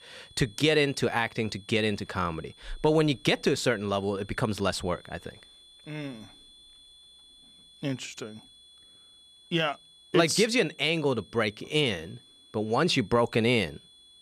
to get into acting, to get into comedy. But when you get to a certain level, it becomes less work. I think. Mm. Interesting. Yeah. Like gives you an angle to break in, but once you have broken in.